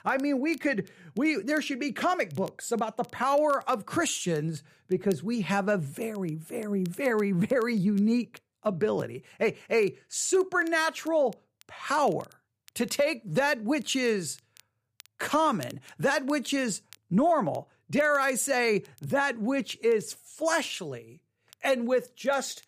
i mean we could we there should be comic books about the power of christians because we have a very very very very unique ability a, a supernatural power to take that which is common that which is normal dare i say that which is fleshly and with just